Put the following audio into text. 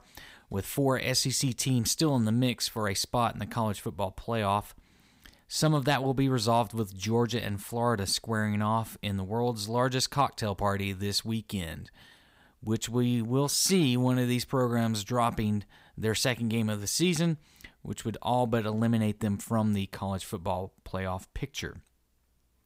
with four SEC teams still in the mix for a spot in the college football playoff. Some of that will be resolved with Georgia and Florida squaring off in the world's largest cocktail party this weekend, which we will see one of these programs dropping their second game of the season which would all but eliminate them from the college football playoff picture